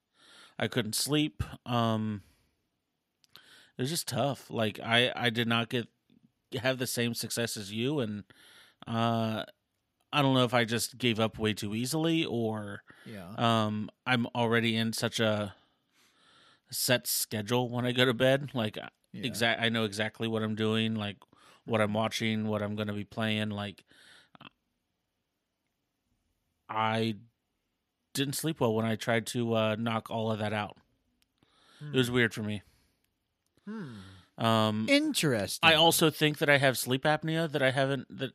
i couldn't sleep. Um, it was just tough. like, I, I did not get, have the same success as you. and uh, i don't know if i just gave up way too easily or. yeah, um, i'm already in such a set schedule when i go to bed. like, yeah. exa- i know exactly what i'm doing, like what i'm watching, what i'm going to be playing, like. I didn't sleep well when I tried to uh, knock all of that out. Hmm. It was weird for me hmm. um interesting I also think that I have sleep apnea that I haven't that